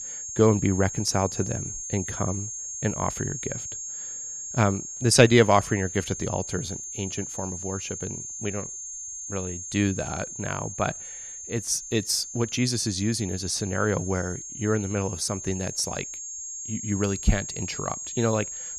go and be reconciled to them and come and offer your gift. Um, this idea of offering your gift at the altar is an ancient form of worship, and we don't really do that now, but it's, it's what Jesus is using as a scenario where you're in the middle of something that's like, you, you really can't interrupt. You know, like